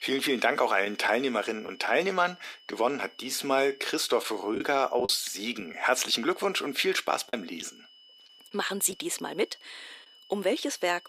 Vielen, vielen Dank auch allen Teilnehmerinnen und Teilnehmern. Gewonnen hat diesmal Christoph Röger aus Siegen. Herzlichen Glückwunsch und viel Spaß beim Lesen. Machen Sie diesmal mit. Um welches Werk